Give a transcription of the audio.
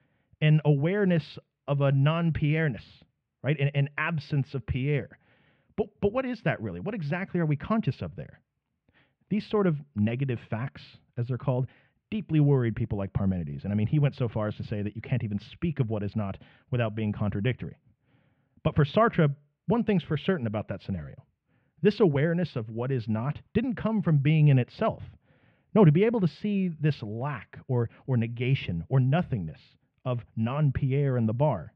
an awareness of a non-pierreness right an absence of pierre but but what is that really what exactly are we conscious of there these sort of negative facts as they're called deeply worried people like Parmenides and I mean he went so far as to say that you can't even speak of what is not without being contradictory. But for Sartre one thing's for certain about that scenario. This awareness of what is not didn't come from being in itself. No, to be able to see this lack or or negation or nothingness of non-Pierre in the bar.